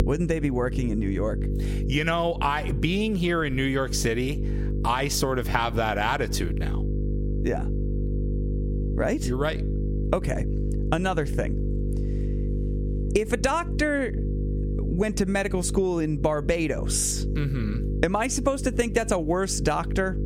wouldn't they be working in New York? You know, I being here in New York City, I sort of have that attitude now. Yeah, right. You're right. Okay, another thing. If a doctor went to medical school in Barbados, mm-hmm. am I supposed to think that's a worse doctor?